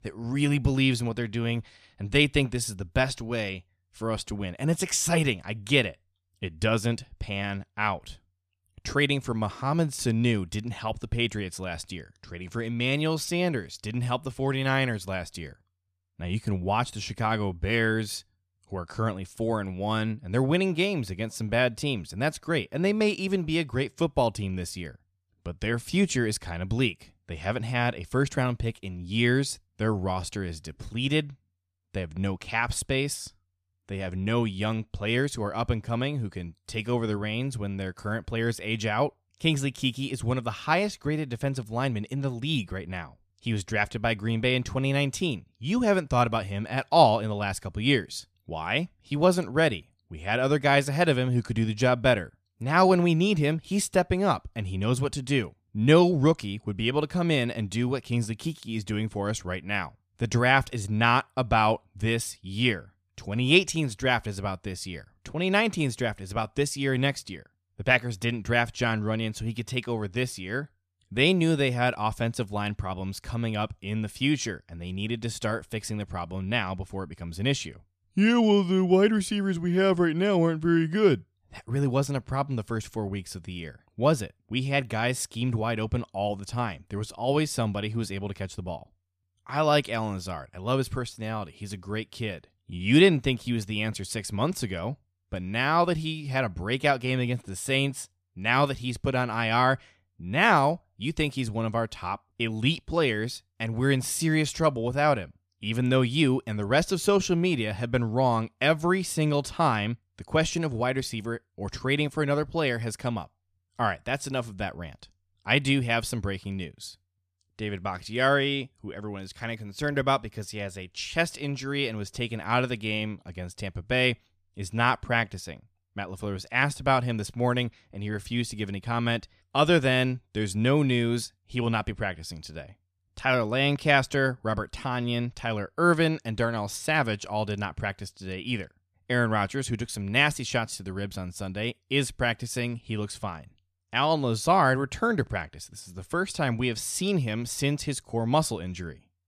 that really believes in what they're doing and they think this is the best way. For us to win, and it's exciting. I get it. It doesn't pan out. Trading for Mohamed Sanu didn't help the Patriots last year. Trading for Emmanuel Sanders didn't help the 49ers last year. Now you can watch the Chicago Bears, who are currently four and one, and they're winning games against some bad teams, and that's great. And they may even be a great football team this year. But their future is kind of bleak. They haven't had a first-round pick in years. Their roster is depleted. They have no cap space. They have no young players who are up and coming who can take over the reins when their current players age out. Kingsley Kiki is one of the highest graded defensive linemen in the league right now. He was drafted by Green Bay in 2019. You haven't thought about him at all in the last couple years. Why? He wasn't ready. We had other guys ahead of him who could do the job better. Now, when we need him, he's stepping up and he knows what to do. No rookie would be able to come in and do what Kingsley Kiki is doing for us right now. The draft is not about this year. 2018's draft is about this year. 2019's draft is about this year and next year. The Packers didn't draft John Runyon so he could take over this year. They knew they had offensive line problems coming up in the future, and they needed to start fixing the problem now before it becomes an issue. Yeah, well, the wide receivers we have right now aren't very good. That really wasn't a problem the first four weeks of the year, was it? We had guys schemed wide open all the time. There was always somebody who was able to catch the ball. I like Alan Lazard, I love his personality. He's a great kid. You didn't think he was the answer six months ago, but now that he had a breakout game against the Saints, now that he's put on IR, now you think he's one of our top elite players, and we're in serious trouble without him. Even though you and the rest of social media have been wrong every single time the question of wide receiver or trading for another player has come up. All right, that's enough of that rant. I do have some breaking news. David Bakhtiari, who everyone is kind of concerned about because he has a chest injury and was taken out of the game against Tampa Bay, is not practicing. Matt LaFleur was asked about him this morning and he refused to give any comment other than there's no news. He will not be practicing today. Tyler Lancaster, Robert Tanyan, Tyler Irvin, and Darnell Savage all did not practice today either. Aaron Rodgers, who took some nasty shots to the ribs on Sunday, is practicing. He looks fine. Alan Lazard returned to practice. This is the first time we have seen him since his core muscle injury.